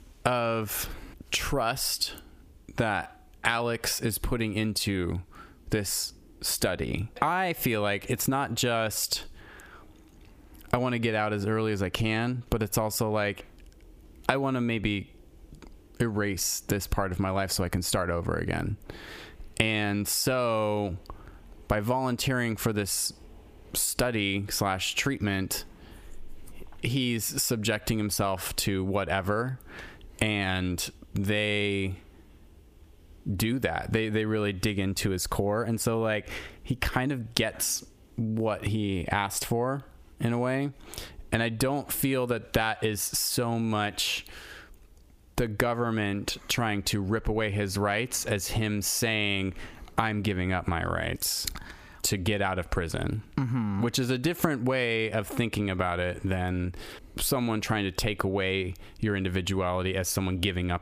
of. Trust that Alex is putting into this study. I feel like it's not just I want to get out as early as I can, but it's also like I want to maybe erase this part of my life so I can start over again. And so by volunteering for this study slash treatment, he's subjecting himself to whatever. And they do that they they really dig into his core and so like he kind of gets what he asked for in a way and i don't feel that that is so much the government trying to rip away his rights as him saying i'm giving up my rights to get out of prison mm-hmm. which is a different way of thinking about it than someone trying to take away your individuality as someone giving